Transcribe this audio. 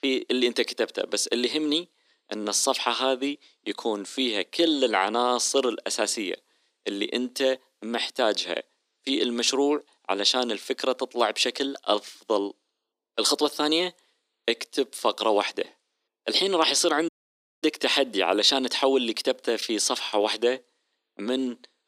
في اللي انت كتبته، بس اللي يهمني ان الصفحه هذه يكون فيها كل العناصر الاساسيه اللي انت محتاجها في المشروع علشان الفكره تطلع بشكل افضل. الخطوه الثانيه اكتب فقره واحده. الحين راح يصير عندك تحدي علشان تحول اللي كتبته في صفحة واحدة من